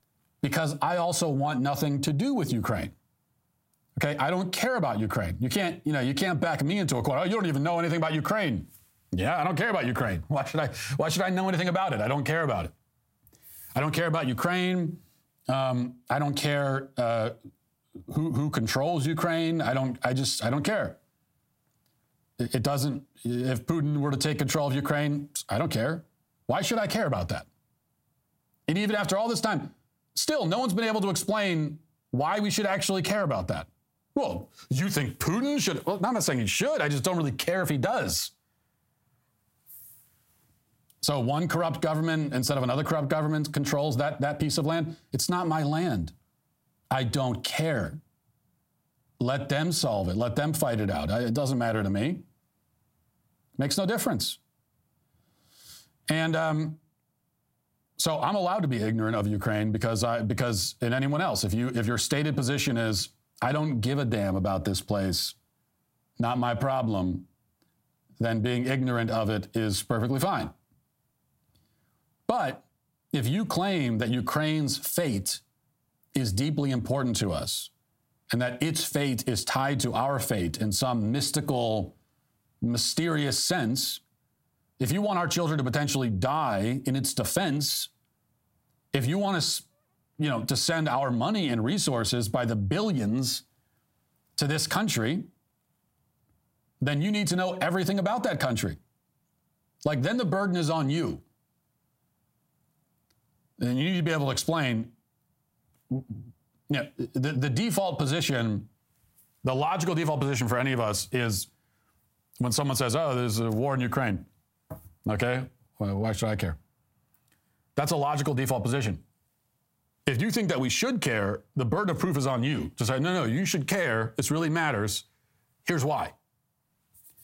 because i also want nothing to do with ukraine okay i don't care about ukraine you can't you know you can't back me into a quote, oh, you don't even know anything about ukraine yeah, I don't care about Ukraine. Why should I? Why should I know anything about it? I don't care about it. I don't care about Ukraine. Um, I don't care uh, who, who controls Ukraine. I don't. I just. I don't care. It, it doesn't. If Putin were to take control of Ukraine, I don't care. Why should I care about that? And even after all this time, still no one's been able to explain why we should actually care about that. Well, you think Putin should? Well, I'm not saying he should. I just don't really care if he does. So one corrupt government instead of another corrupt government, controls that, that piece of land. It's not my land. I don't care. Let them solve it. Let them fight it out. It doesn't matter to me. makes no difference. And um, so I'm allowed to be ignorant of Ukraine because, I, because in anyone else, if, you, if your stated position is, "I don't give a damn about this place, not my problem, then being ignorant of it is perfectly fine but if you claim that ukraine's fate is deeply important to us and that its fate is tied to our fate in some mystical mysterious sense if you want our children to potentially die in its defense if you want us you know to send our money and resources by the billions to this country then you need to know everything about that country like then the burden is on you and you need to be able to explain. Yeah, you know, the, the default position, the logical default position for any of us is, when someone says, "Oh, there's a war in Ukraine," okay, why should I care? That's a logical default position. If you think that we should care, the burden of proof is on you to say, "No, no, you should care. This really matters. Here's why."